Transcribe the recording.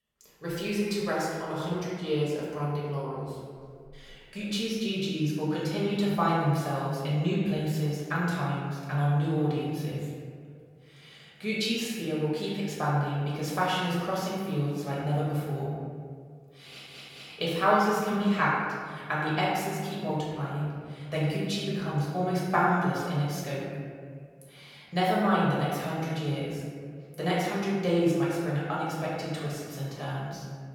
refusing to rest on a hundred years of branding laurels Gucci's GG's will continue to find themselves in new places and times and on new audiences Gucci's sphere will keep expanding because fashion is crossing fields like never before if houses can be hacked and the X's keep multiplying, then Gucci becomes almost boundless in its scope. Never mind the next hundred years. The next hundred days might spring at unexpected twists and turns.